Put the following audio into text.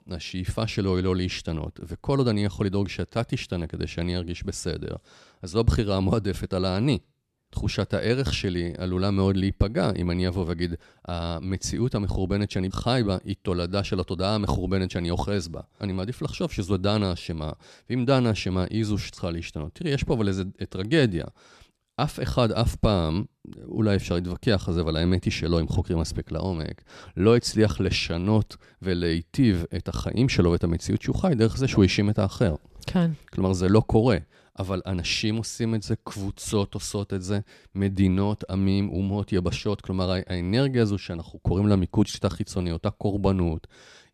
השאיפה שלו היא לא להשתנות. וכל עוד אני יכול לדאוג שאתה תשתנה כדי שאני ארגיש בסדר, אז זו לא הבחירה המועדפת על האני. תחושת הערך שלי עלולה מאוד להיפגע, אם אני אבוא ואגיד, המציאות המחורבנת שאני חי בה, היא תולדה של התודעה המחורבנת שאני אוחז בה. אני מעדיף לחשוב שזו דנה אשמה, ואם דנה אשמה, היא זו שצריכה להשתנות. תראי, יש פה אבל איזה, איזה, איזה טרגדיה. אף אחד, אף פעם, אולי אפשר להתווכח על זה, אבל האמת היא שלא, עם חוקרים מספיק לעומק, לא הצליח לשנות ולהיטיב את החיים שלו ואת המציאות שהוא חי, דרך כן. זה שהוא האשים את האחר. כן. כלומר, זה לא קורה. אבל אנשים עושים את זה, קבוצות עושות את זה, מדינות, עמים, אומות, יבשות. כלומר, האנרגיה הזו שאנחנו קוראים לה מיקוד שליטה אותה קורבנות,